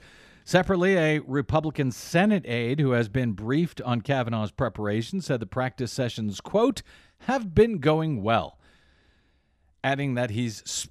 Separately, a Republican Senate aide who has been briefed on Kavanaugh's preparation said the practice sessions, quote, have been going well, adding that he's